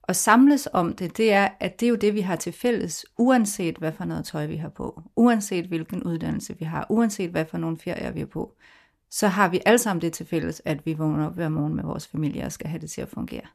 og, samles om det. Det er, at det er jo det, vi har til fælles, uanset hvad for noget tøj, vi har på. Uanset hvilken uddannelse, vi har. Uanset hvad for nogle ferier, vi er på. Så har vi alle sammen det til fælles, at vi vågner op hver morgen med vores familie og skal have det til at fungere.